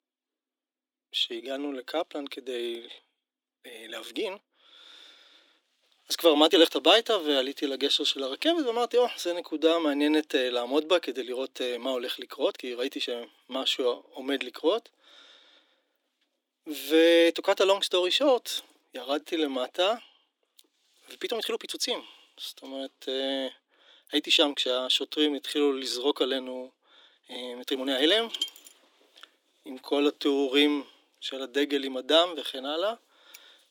לקפלן כדי להפגין, אז כבר עמדתי ללכת הביתה ועליתי לגשר של הרכבת ואמרתי, או, oh, זו נקודה מעניינת לעמוד בה כדי לראות מה הולך לקרות, כי ראיתי שמשהו עומד לקרות. ותוקעת הלונג סטורי שורט, ירדתי למטה, ופתאום התחילו פיצוצים. זאת אומרת, הייתי שם כשהשוטרים התחילו לזרוק עלינו את רימוני ההלם, עם כל התיאורים של הדגל עם הדם וכן הלאה.